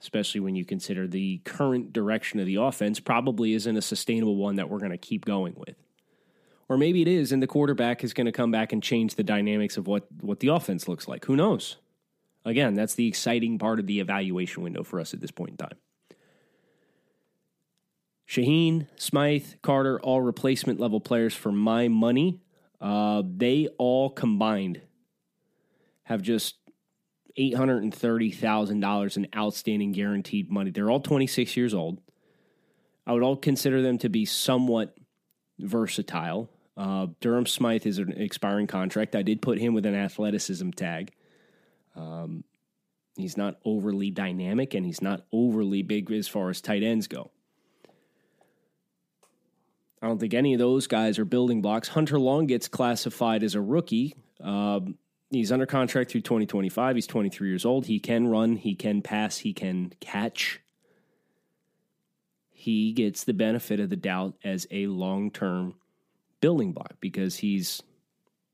especially when you consider the current direction of the offense probably isn't a sustainable one that we're going to keep going with. Or maybe it is, and the quarterback is going to come back and change the dynamics of what, what the offense looks like. Who knows? Again, that's the exciting part of the evaluation window for us at this point in time. Shaheen, Smythe, Carter, all replacement level players for my money. Uh, they all combined have just $830,000 in outstanding guaranteed money. They're all 26 years old. I would all consider them to be somewhat versatile. Uh, durham smythe is an expiring contract. i did put him with an athleticism tag. Um, he's not overly dynamic and he's not overly big as far as tight ends go. i don't think any of those guys are building blocks. hunter long gets classified as a rookie. Uh, he's under contract through 2025. he's 23 years old. he can run. he can pass. he can catch. he gets the benefit of the doubt as a long-term building block because he's